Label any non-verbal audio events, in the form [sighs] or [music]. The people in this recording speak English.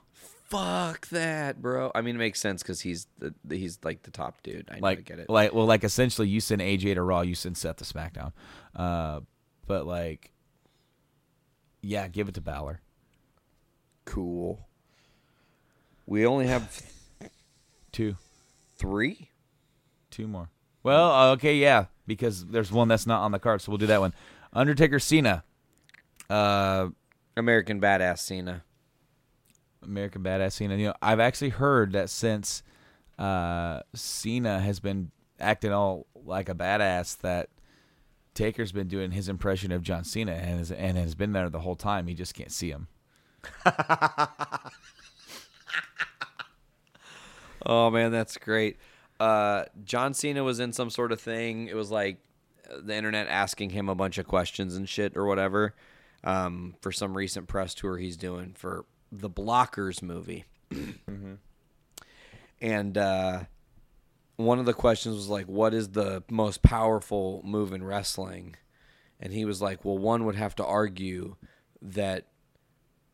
Fuck that, bro. I mean, it makes sense, because he's, he's, like, the top dude. I know like, to get it. Like, Well, like, essentially, you send AJ to Raw, you send Seth to SmackDown. Uh, but, like, yeah, give it to Balor. Cool. We only have... [sighs] 2 3 two more. Well, okay, yeah, because there's one that's not on the card, so we'll do that one. Undertaker Cena. Uh American Badass Cena. American Badass Cena. You know, I've actually heard that since uh Cena has been acting all like a badass that Taker's been doing his impression of John Cena and has, and has been there the whole time. He just can't see him. [laughs] oh man that's great uh, john cena was in some sort of thing it was like the internet asking him a bunch of questions and shit or whatever um, for some recent press tour he's doing for the blockers movie mm-hmm. and uh, one of the questions was like what is the most powerful move in wrestling and he was like well one would have to argue that